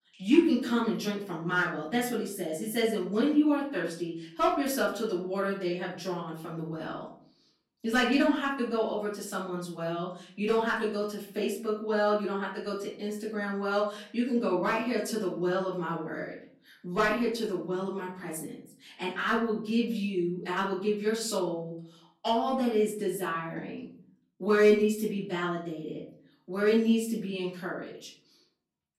you can come and drink from my well that's what he says he says and when you are thirsty help yourself to the water they have drawn from the well He's like, you don't have to go over to someone's well. You don't have to go to Facebook well. You don't have to go to Instagram well. You can go right here to the well of my word, right here to the well of my presence. And I will give you, I will give your soul all that is desiring, where it needs to be validated, where it needs to be encouraged.